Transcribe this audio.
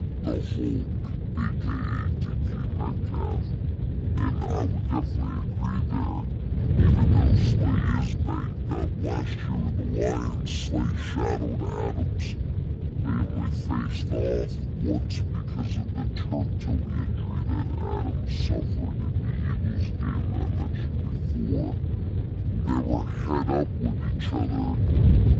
the Hulk, AKA DK Metcalf. And I would definitely agree there, even though Slay is banged up. Last year with the Lions, Slay shadowed Adams. They only faced off once because of the turf toe injury that Adams suffered in the Eagles game that I mentioned before. When they were head up with each other,